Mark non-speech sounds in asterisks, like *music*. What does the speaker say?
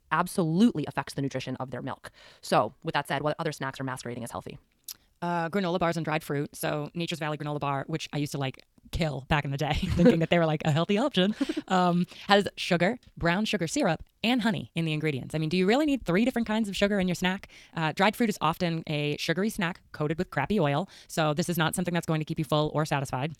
absolutely affects the nutrition of their milk. So, with that said, what other snacks are masquerading as healthy? uh granola bars and dried fruit so nature's valley granola bar which i used to like kill back in the day *laughs* thinking that they were like a healthy option *laughs* um has sugar brown sugar syrup and honey in the ingredients i mean do you really need three different kinds of sugar in your snack uh, dried fruit is often a sugary snack coated with crappy oil so this is not something that's going to keep you full or satisfied